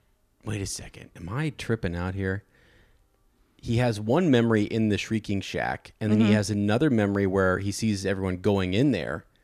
wait a second am i tripping out here he has one memory in the shrieking shack, and then mm-hmm. he has another memory where he sees everyone going in there,